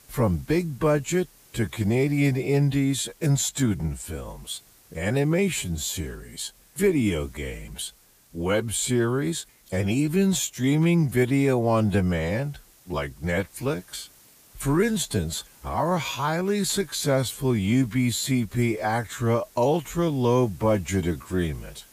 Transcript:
from big budget to Canadian indies and student films, animation series, video games, web series, and even streaming video on demand like Netflix? For instance, our highly successful UBCP Actra Ultra Low Budget Agreement